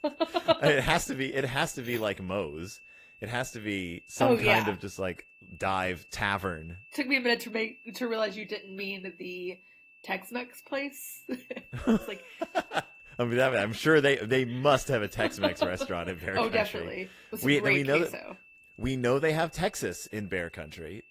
it has to be. It has to be like Moe's. It has to be some oh, kind yeah. of just like dive tavern. Took me a minute to make to realize you didn't mean the. Tex-Mex place? <It's> like, I mean, I'm sure they, they must have a Tex-Mex restaurant in Bear oh, Country. Oh, definitely. We, we, know that, we know they have Texas in Bear Country.